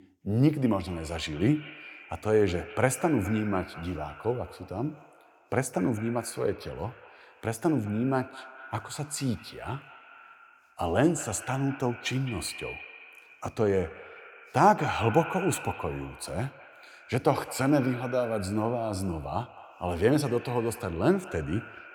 nikdy možno nezažili, a to je, že prestanú vnímať divákov, ak sú tam, prestanú vnímať svoje telo, prestanú vnímať, ako sa cítia, a len sa stanú tou činnosťou. A to je tak hlboko uspokojujúce, že to chceme vyhľadávať znova a znova, ale vieme sa do toho dostať len vtedy,